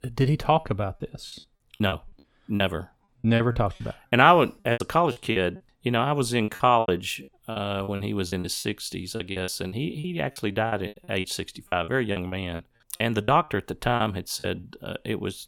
did he talk about this? No. Never, never talked about. And I would, as a college kid, you know, I was in college uh when he was in his sixties, I guess, and he he actually died at age sixty five, very young man. And the doctor at the time had said uh, it was